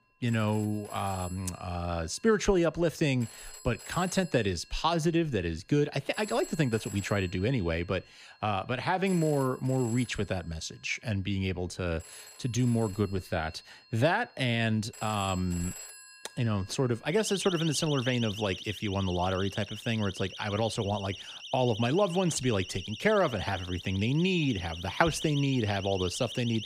you know um uh spiritually uplifting, but content that is positive that is good i th- I like to think that's what we try to do anyway but uh but having more more reach with that message and being able to to do more good with that that and um you know sort of i guess it's sort of in the similar vein of like if you won the lottery type of thing where it's like i would also want like all of my loved ones to be like taken care of and have everything they need have the house they need have all the stuff they need